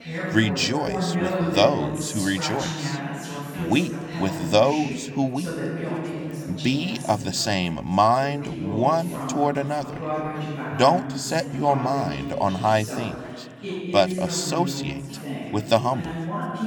Rejoice with those who rejoice. Weep with those who weep. Be of the same mind one toward another don't set your mind on high things but associate with the humble